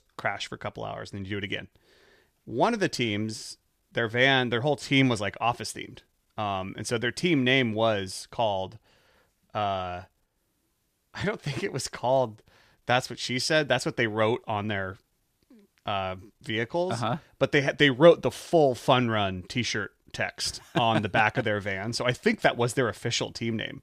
crash for a couple hours, and then you do it again. One of the teams, their van, their whole team was like office themed, um, and so their team name was called. Uh, I don't think it was called. That's what she said. That's what they wrote on their uh, vehicles. Uh-huh. But they had, they wrote the full Fun Run T-shirt text on the back of their van. So I think that was their official team name.